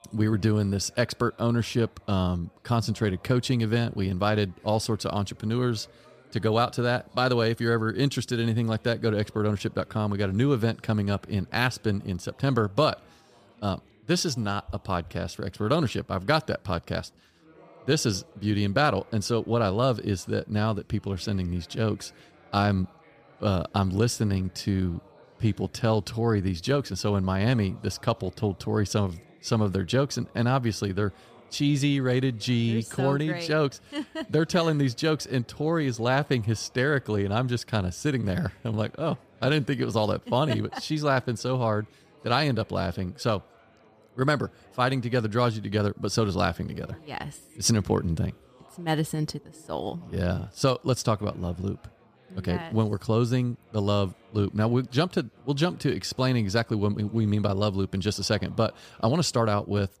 we were doing this expert ownership um concentrated coaching event we invited all sorts of entrepreneurs to go out to that, by the way, if you're ever interested in anything like that, go to expertownership.com. we got a new event coming up in Aspen in September, but uh, this is not a podcast for expert ownership. I've got that podcast. This is beauty in battle. And so what I love is that now that people are sending these jokes, I'm, uh, I'm listening to people tell Tori these jokes. And so in Miami, this couple told Tori some of some of their jokes and, and obviously they're cheesy rated G so corny great. jokes they're telling these jokes and Tori is laughing hysterically and I'm just kind of sitting there I'm like oh I didn't think it was all that funny but she's laughing so hard that I end up laughing so remember fighting together draws you together but so does laughing together yes it's an important thing it's medicine to the soul yeah so let's talk about love loop okay yes. when we're closing the love loop now we'll jump to we'll jump to explaining exactly what we mean by love loop in just a second but I want to start out with